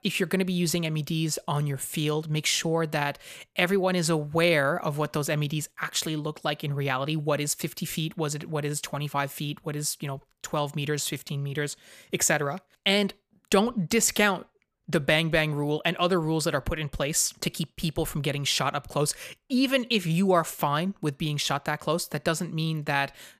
If you're going to be using meds on your field, make sure that everyone is aware of what those meds actually look like in reality. What is 50 feet? Was it what is 25 feet? What is you know 12 meters, 15 meters, etc. And don't discount. The bang bang rule and other rules that are put in place to keep people from getting shot up close. Even if you are fine with being shot that close, that doesn't mean that